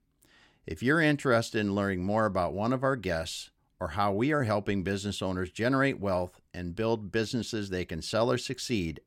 if you're interested in learning more about one of our guests or how we are helping business owners generate wealth and build businesses they can sell or succeed